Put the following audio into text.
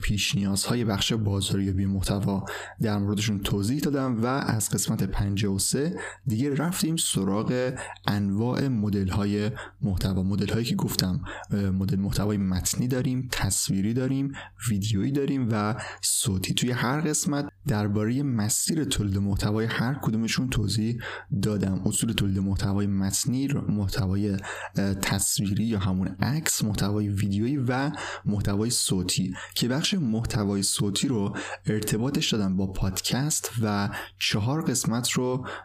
پیش‌نیازهای بخش بازاریابی محتوا در موردشون توضیح دادم و از قسمت 53 دیگه رفتیم سراغ انواع مدل های محتوا مدل هایی که گفتم مدل محتوای متنی داریم تصویری داریم ویدیویی داریم و صوتی توی هر قسمت درباره مسیر تولد محتوای هر کدومشون توضیح دادم اصول تولید محتوای متنی محتوای تصویری یا همون عکس محتوای ویدیویی و محتوای صوتی که بخش محتوای صوتی رو ارتباطش دادم با پادکست و چهار قسمت رو